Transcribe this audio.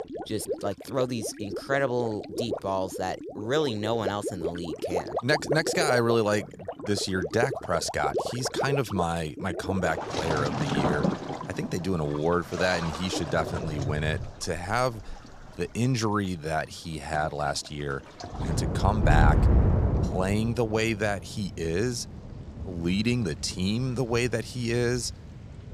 just like throw these incredible deep balls that really no one else in the league can. Next next guy I really like this year, Dak Prescott. He's kind of my my comeback player of the year. I think they do an award for that and he should definitely win it. To have the injury that he had last year and to come back playing the way that he is. Leading the team the way that he is